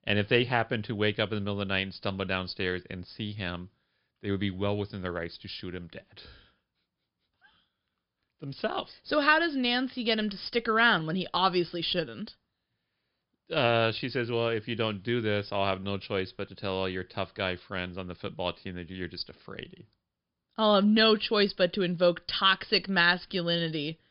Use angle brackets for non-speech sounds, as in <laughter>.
and if they happen to wake up in the middle of the night and stumble downstairs and see him, they would be well within their rights to shoot him dead <laughs> themselves. So how does Nancy get him to stick around when he obviously shouldn't? Uh, she says, well, if you don't do this, I'll have no choice but to tell all your tough guy friends on the football team that you're just a fraidy. I'll have no choice but to invoke toxic masculinity